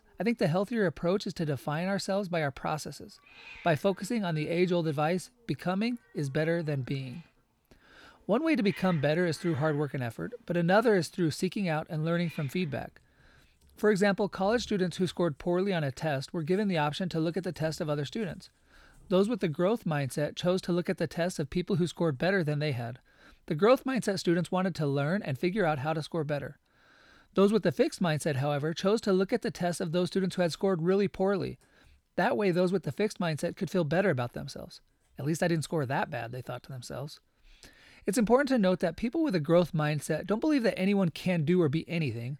i think the healthier approach is to define ourselves by our processes by focusing on the age old advice becoming is better than being one way to become better is through hard work and effort but another is through seeking out and learning from feedback for example college students who scored poorly on a test were given the option to look at the test of other students those with the growth mindset chose to look at the tests of people who scored better than they had the growth mindset students wanted to learn and figure out how to score better those with the fixed mindset however chose to look at the tests of those students who had scored really poorly that way those with the fixed mindset could feel better about themselves at least i didn't score that bad they thought to themselves it's important to note that people with a growth mindset don't believe that anyone can do or be anything